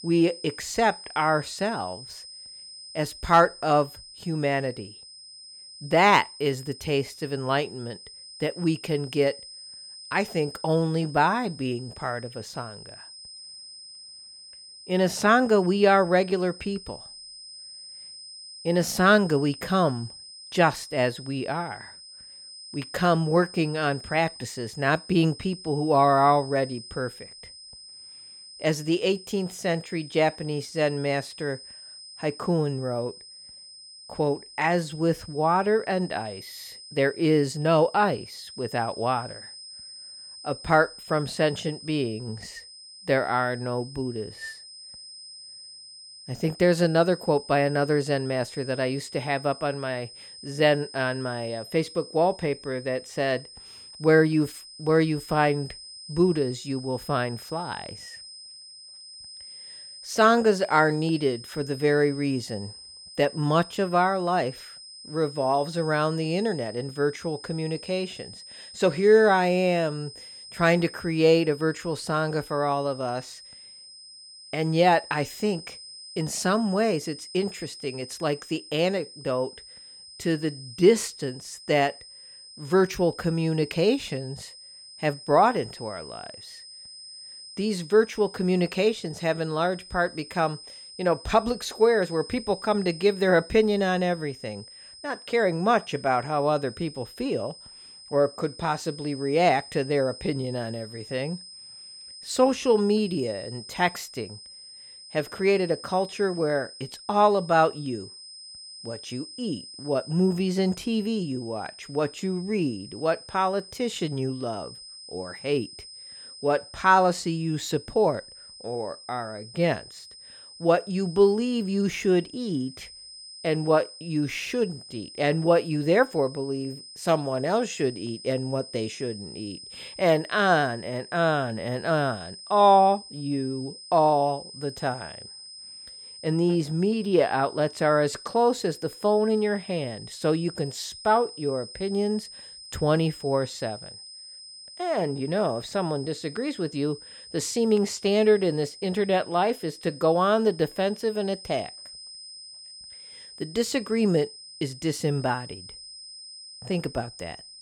We accept ourselves as part of humanity that is the taste of enlightenment that we can get i think only by being part of a sangha in a sangha we are regular people in a sangha we come just as we are we come working on practices not being people who are already perfect as the 18th century japanese zen master haikun wrote quote, as with water and ice, there is no ice without water. apart from sentient beings, there are no buddhas. i think there's another quote by another zen master that i used to have up on my zen on my facebook wallpaper that said, where you, f- where you find buddhas, you will find flies. sanghas are needed for the very reason. That much of our life revolves around the internet and virtual communications. So here I am trying to create a virtual sangha for all of us. And yet I think, in some ways, it's interesting. It's like the anecdote to the distance that virtual communications have brought into our lives. These virtual communications have in large part become, you know, public squares where people come to give their opinion on everything, not caring much about how other people feel or could possibly react to their opinion on everything. Social media and texting have created a culture where it's all about you. What you eat, what movies and TV you watch, what you read, what politician you love or hate. What policy you support or are against, what you believe you should eat and what you shouldn't eat, and what you therefore believe someone else should eat and what they shouldn't eat, and on and on and on. All you, all the time. And these media outlets are as close as the phone in your hand, so you can spout your opinions 24 7. And you know, if someone disagrees with you, the seeming standard in this internet life is to go on the defensive and attack. The disagreement is disembodied. Think about that.